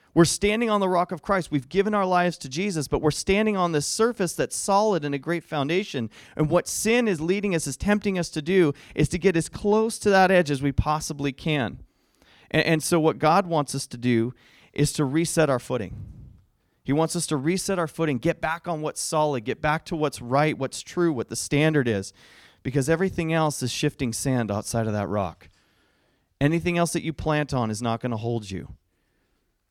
We're standing on the rock of Christ. We've given our lives to Jesus, but we're standing on this surface that's solid and a great foundation. And what sin is leading us, is tempting us to do, is to get as close to that edge as we possibly can. And, and so, what God wants us to do is to reset our footing. He wants us to reset our footing, get back on what's solid, get back to what's right, what's true, what the standard is, because everything else is shifting sand outside of that rock. Anything else that you plant on is not going to hold you.